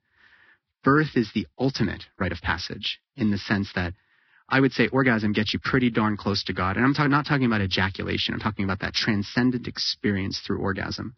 Birth is the ultimate rite of passage in the sense that I would say orgasm gets you pretty darn close to God. And I'm not talking about ejaculation, I'm talking about that transcendent experience through orgasm